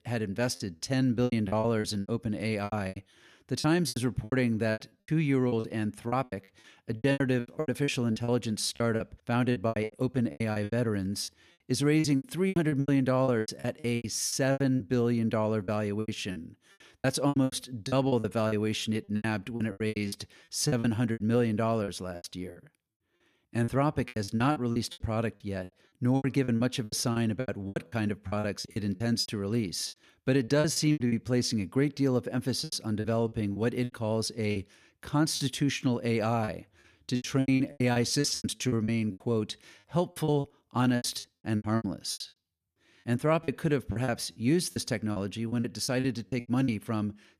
had invested $10 billion in OpenAI. The Times is reporting that two year old Anthropic, a generative artificial intelligence startup founded by OpenAI veterans, is raising $300 million at a $7 billion valuation. That's almost double the valuation it nabbed when it raised $700 million last year. Anthropic has not released a product yet, nor given much of a sign about what kind of products it intends to release. But it does seem to be placing a great deal of emphasis on developing what it calls a constitutional AI to train AI systems to remain, quote, helpful, honest, and harmless. Anthropic could have perhaps used this technology when it decided to take money from